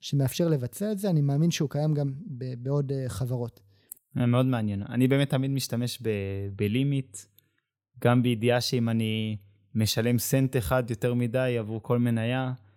שמאפשר לבצע את זה, אני מאמין שהוא קיים גם בעוד חברות. מאוד מעניין, אני באמת תמיד משתמש בלימיט, ב- גם בידיעה שאם אני משלם סנט אחד יותר מדי עבור כל מניה,